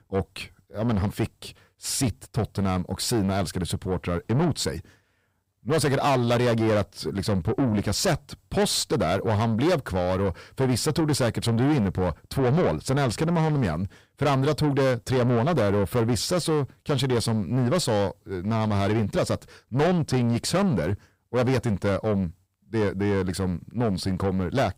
och men, han fick sitt Tottenham och sina älskade supportrar emot sig. Nu har säkert alla reagerat liksom på olika sätt. Poste där och han blev kvar och för vissa tog det säkert, som du är inne på, två mål. Sen älskade man honom igen. För andra tog det tre månader och för vissa så kanske det som Niva sa när han var här i vintras, att någonting gick sönder och jag vet inte om det, det liksom någonsin kommer